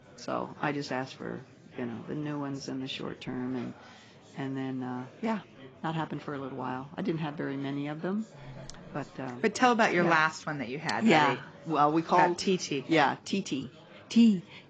So I just asked for you know the new ones in the short term, and and then uh, yeah, that happened for a little while. I didn't have very many of them, but uh, but tell about your yeah. last one that you had. Yeah, that I, well, we called that, TT. Yeah, TT. T